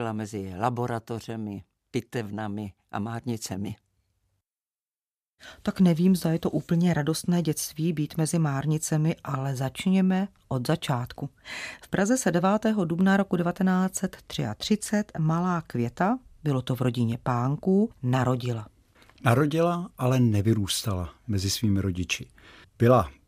mezi laboratořemi, pitevnami a márnicemi. Tak nevím, zda je to úplně radostné dětství být mezi márnicemi, ale začněme od začátku. V Praze se 9. dubna roku 1933 malá květa, bylo to v rodině pánků, narodila. Narodila, ale nevyrůstala mezi svými rodiči. Byla